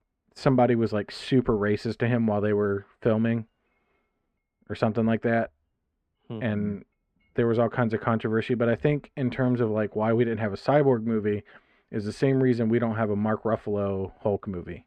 somebody was like super racist to him while they were filming or something like that. Hmm. And there was all kinds of controversy, but I think in terms of like why we didn't have a cyborg movie is the same reason we don't have a Mark Ruffalo Hulk movie